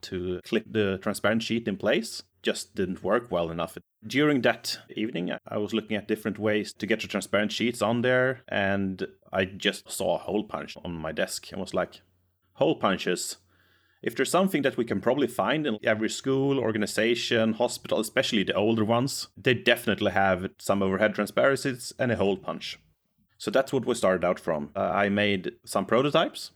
to clip the transparent sheet in place just didn't work well enough. During that evening I was looking at different ways to get the transparent sheets on there, and I just saw a hole punch on my desk and was like, hole punches. If there's something that we can probably find in every school, organization, hospital, especially the older ones, they definitely have some overhead transparencies and a hole punch. So that's what we started out from. Uh, I made some prototypes